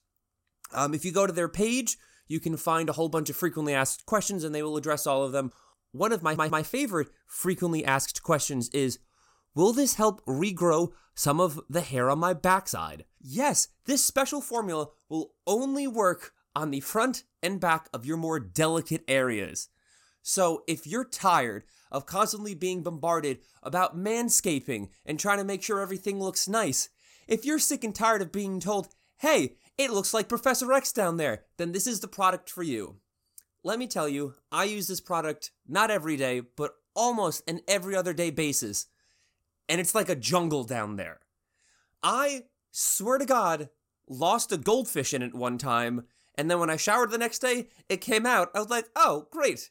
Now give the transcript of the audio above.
Um, if you go to their page, you can find a whole bunch of frequently asked questions and they will address all of them. One of my favorite frequently asked questions is, Will this help regrow some of the hair on my backside? Yes, this special formula will only work on the front and back of your more delicate areas. So if you're tired of constantly being bombarded about manscaping and trying to make sure everything looks nice, if you're sick and tired of being told, hey, it looks like Professor X down there, then this is the product for you. Let me tell you, I use this product not every day, but almost an every other day basis. And it's like a jungle down there. I swear to God, lost a goldfish in it one time, and then when I showered the next day, it came out. I was like, oh, great.